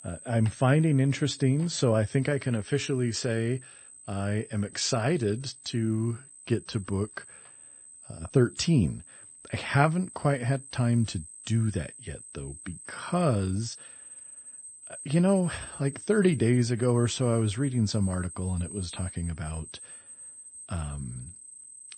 I'm finding interesting. So I think I can officially say. I am excited to get to book uh, 13. I haven't quite had time to do that yet though because you know, like 30 days ago or so I was reading some article and it was talking about um